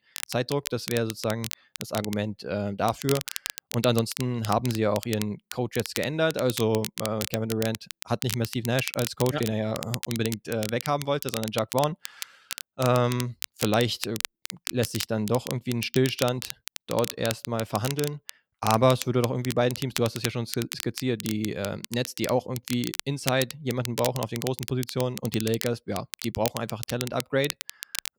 Zeitdruck. Das wäre sozusagen das Argument dafür. Und ansonsten haben sie ja auch ihren Coach jetzt geändert. Also, Kevin Durant hat nicht mehr Steve Nash als Coach, den er ja unbedingt weghaben wollte, sondern Jack Vaughn. Vielleicht lässt sich dann doch irgendwie ein Stillstand dort erstmal verhandeln. Aber es würde doch irgendwie beiden Teams, du hast es ja schon skizziert, die äh, Nets, die auch irgendwie Inside jemanden brauchen auf den großen Positionen und die Lakers, ja, die brauchen einfach Talent-Upgrade